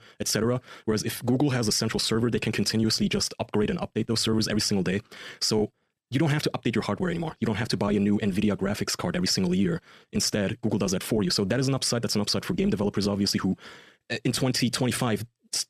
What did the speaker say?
etc. Whereas if Google has a central server, they can continuously just upgrade and update those servers every single day. So you don't have to update your hardware anymore. You don't have to buy a new NVIDIA graphics card every single year. Instead, Google does that for you. So that is an upside. That's an upside for game developers, obviously, who in 2025